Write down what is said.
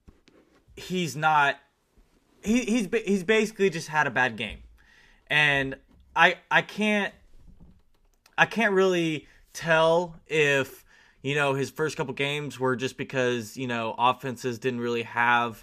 not he, he's he's basically just had a bad game and i i can't i can't really tell if you know his first couple games were just because you know offenses didn't really have